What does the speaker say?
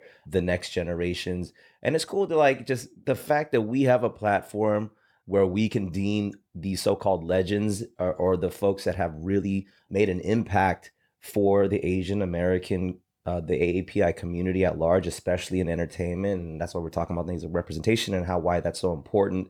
the next generations. And it's cool to like just the fact that we have a platform where we can deem these so called legends or, or the folks that have really made an impact for the Asian American, uh, the AAPI community at large, especially in entertainment. And that's what we're talking about things of like representation and how why that's so important.